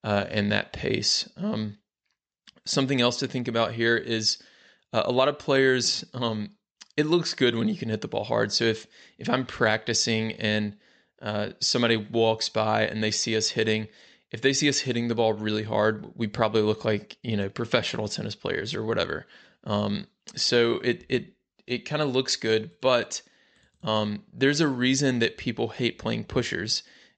uh, and that pace. Um, something else to think about here is uh, a lot of players. Um, it looks good when you can hit the ball hard. So if if I'm practicing and uh, somebody walks by and they see us hitting, if they see us hitting the ball really hard, we probably look like you know professional tennis players or whatever. Um, so it it it kind of looks good, but um, there's a reason that people hate playing pushers.